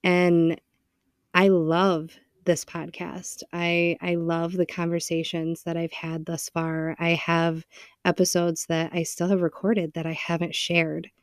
And I love this podcast. I, I love the conversations that I've had thus far. I have episodes that I still have recorded that I haven't shared.